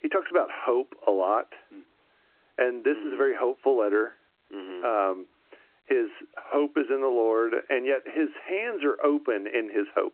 he talks about hope a lot and this mm-hmm. is a very hopeful letter mm-hmm. um his hope is in the lord and yet his hands are open in his